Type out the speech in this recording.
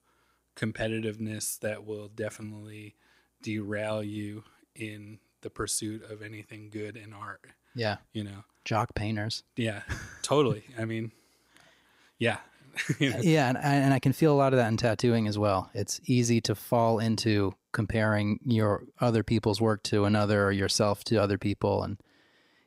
competitiveness that will definitely derail you in the pursuit of anything good in art. Yeah. You know, jock painters. Yeah, totally. I mean, yeah. yeah. And, and I can feel a lot of that in tattooing as well. It's easy to fall into comparing your other people's work to another or yourself to other people. And